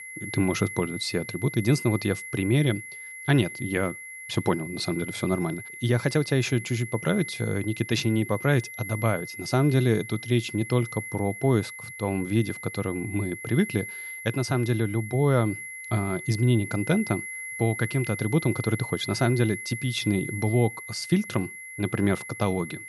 ты можешь использовать все атрибуты. Единственное, вот я в примере... А нет, я... Все понял, на самом деле все нормально. Я хотел тебя еще чуть-чуть поправить, Никита, точнее, не поправить, а добавить. На самом деле тут речь не только про поиск в том виде, в котором мы привыкли. Это на самом деле любое э, изменение контента по каким-то атрибутам, которые ты хочешь. На самом деле, типичный блок с фильтром, например, в каталоге,